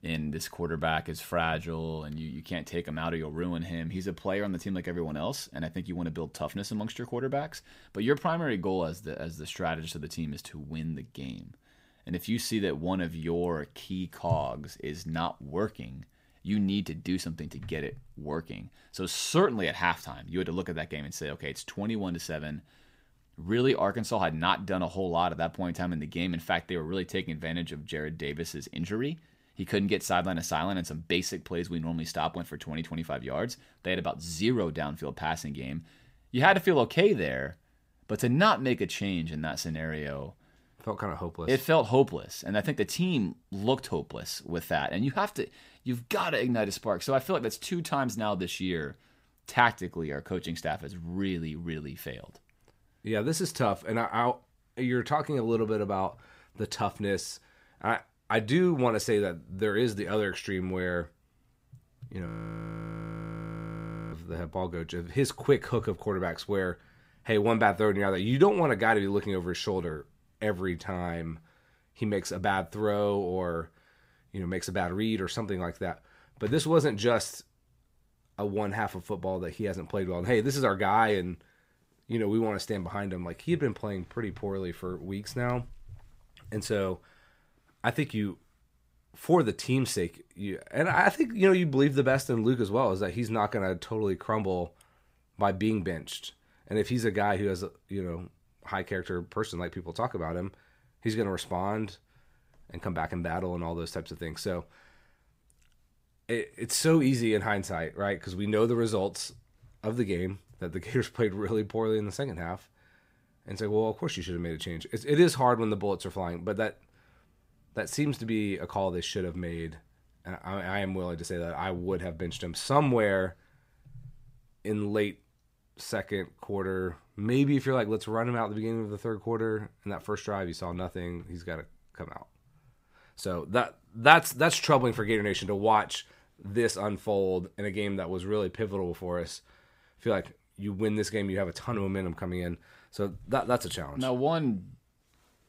And this quarterback is fragile, and you, you can't take him out or you'll ruin him. He's a player on the team like everyone else, and I think you want to build toughness amongst your quarterbacks. But your primary goal as the, as the strategist of the team is to win the game. And if you see that one of your key cogs is not working, you need to do something to get it working. So, certainly at halftime, you had to look at that game and say, okay, it's 21 to 7. Really, Arkansas had not done a whole lot at that point in time in the game. In fact, they were really taking advantage of Jared Davis's injury he couldn't get sideline to silent and some basic plays we normally stop went for 20-25 yards they had about zero downfield passing game you had to feel okay there but to not make a change in that scenario I felt kind of hopeless it felt hopeless and i think the team looked hopeless with that and you have to you've got to ignite a spark so i feel like that's two times now this year tactically our coaching staff has really really failed yeah this is tough and i I'll, you're talking a little bit about the toughness I, I do want to say that there is the other extreme where, you know, of the head ball coach of his quick hook of quarterbacks, where, hey, one bad throw and the other, you don't want a guy to be looking over his shoulder every time he makes a bad throw or, you know, makes a bad read or something like that. But this wasn't just a one half of football that he hasn't played well. And hey, this is our guy, and you know we want to stand behind him. Like he had been playing pretty poorly for weeks now, and so i think you for the team's sake you and i think you know you believe the best in luke as well is that he's not going to totally crumble by being benched and if he's a guy who has a you know high character person like people talk about him he's going to respond and come back in battle and all those types of things so it, it's so easy in hindsight right because we know the results of the game that the gators played really poorly in the second half and say like, well of course you should have made a change it's, it is hard when the bullets are flying but that that seems to be a call they should have made. And I, I am willing to say that I would have benched him somewhere in late second quarter. Maybe if you're like, let's run him out at the beginning of the third quarter. In that first drive, you saw nothing. He's got to come out. So that that's that's troubling for Gator Nation to watch this unfold in a game that was really pivotal for us. I feel like you win this game, you have a ton of momentum coming in. So that that's a challenge. Now, one.